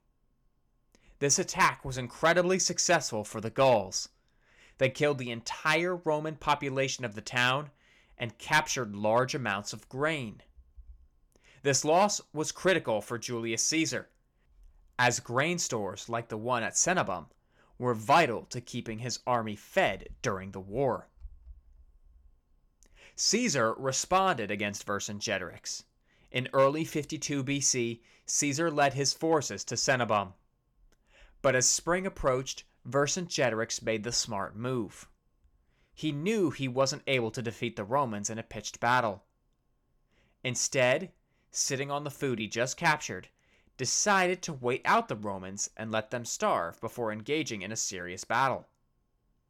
This attack was incredibly successful for the Gauls. They killed the entire Roman population of the town and captured large amounts of grain. This loss was critical for Julius Caesar, as grain stores like the one at Cenabum were vital to keeping his army fed during the war. Caesar responded against Vercingetorix. In early 52 BC, Caesar led his forces to Cenobum. But as spring approached, Vercingetorix made the smart move. He knew he wasn't able to defeat the Romans in a pitched battle. Instead, sitting on the food he just captured, decided to wait out the Romans and let them starve before engaging in a serious battle.